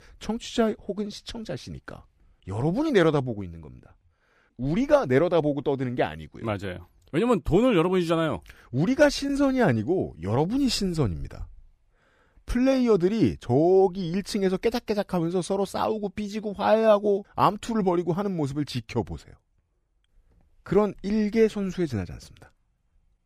청취자 혹은 시청자시니까 여러분이 내려다보고 있는 겁니다. 우리가 내려다 보고 떠드는 게 아니고요. 맞아요. 왜냐면 돈을 여러분이잖아요. 우리가 신선이 아니고 여러분이 신선입니다. 플레이어들이 저기 1층에서 깨작깨작 하면서 서로 싸우고 삐지고 화해하고 암투를 벌이고 하는 모습을 지켜보세요. 그런 일개 선수에 지나지 않습니다.